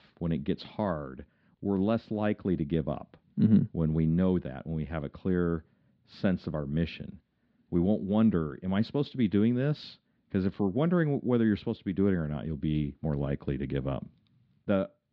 when it gets hard we're less likely to give up mm-hmm. when we know that when we have a clear sense of our mission we won't wonder, am I supposed to be doing this? Because if we're wondering w- whether you're supposed to be doing it or not, you'll be more likely to give up. The